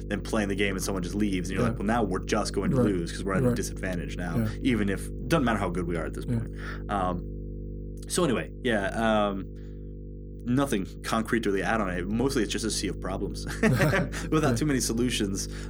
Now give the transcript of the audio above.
than playing the game and someone just leaves, and you're yeah. like, "Well, now we're just going to right. lose because we're at right. a disadvantage now, yeah. even if doesn't matter how good we are at this yeah. point." Um, so anyway, yeah, um, nothing concrete to really add on it. Mostly, it's just a sea of problems without yeah. too many solutions,